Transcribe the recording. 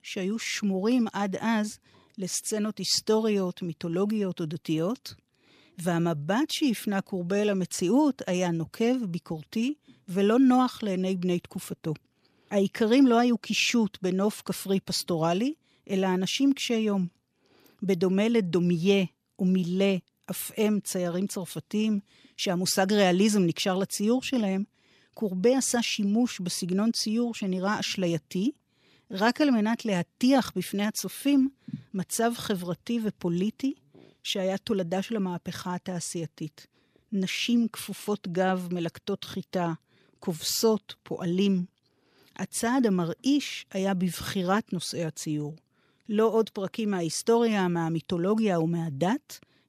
שהיו שמורים עד אז לסצנות היסטוריות, מיתולוגיות או דתיות. והמבט שהפנה קורבי אל המציאות היה נוקב, ביקורתי, ולא נוח לעיני בני תקופתו. העיקרים לא היו קישוט בנוף כפרי פסטורלי, אלא אנשים קשי יום. בדומה לדומייה ומילה אף הם ציירים צרפתים, שהמושג ריאליזם נקשר לציור שלהם, קורבי עשה שימוש בסגנון ציור שנראה אשלייתי, רק על מנת להתיח בפני הצופים מצב חברתי ופוליטי. שהיה תולדה של המהפכה התעשייתית. נשים כפופות גב, מלקטות חיטה, כובסות, פועלים. הצעד המרעיש היה בבחירת נושאי הציור. לא עוד פרקים מההיסטוריה, מהמיתולוגיה ומהדת,